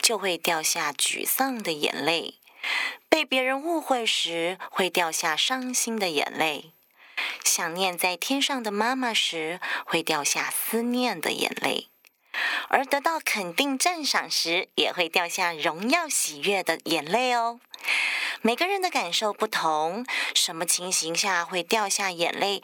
就会掉下沮丧的眼泪；被别人误会时，会掉下伤心的眼泪；想念在天上的妈妈时，会掉下思念的眼泪。而得到肯定赞赏时，也会掉下荣耀喜悦的眼泪哦。每个人的感受不同，什么情形下会掉下眼泪